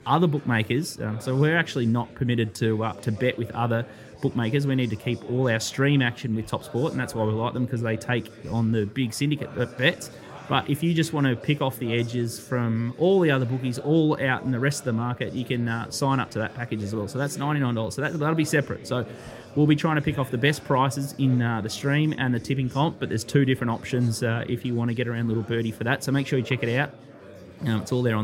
other bookmakers, um, so we're actually not permitted to uh, to bet with other bookmakers. We need to keep all our stream action with Top Sport, and that's why we like them because they take on the big syndicate bets. But if you just want to pick off the edges from all the other bookies all out in the rest of the market, you can uh, sign up to that package as well. So that's $99. So that, that'll be separate. So we'll be trying to pick off the best prices in uh, the stream and the tipping comp. But there's two different options uh, if you want to get around Little Birdie for that. So make sure you check it out. Um, it's all there